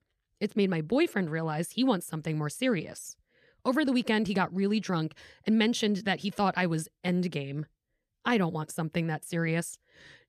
It's made my boyfriend realize he wants something more serious. Over the weekend, he got really drunk and mentioned that he thought I was endgame. I don't want something that serious.